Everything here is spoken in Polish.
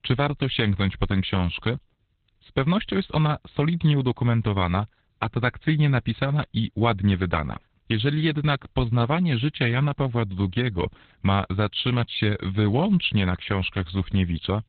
Czy warto sięgnąć po tę książkę? Z pewnością jest ona solidnie udokumentowana atrakcyjnie napisana i ładnie wydana. Jeżeli jednak poznawanie życia Jana Pawła II ma zatrzymać się wyłącznie na książkach Zuchniewicza,